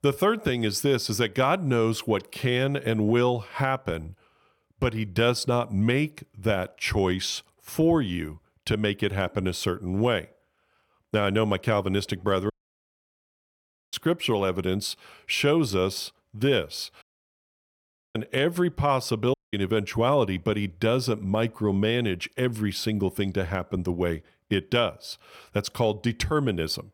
the third thing is this is that god knows what can and will happen but he does not make that choice for you to make it happen a certain way now i know my calvinistic brethren scriptural evidence shows us this again every possibility and eventuality but he doesn't micromanage every single thing to happen the way it does. That's called determinism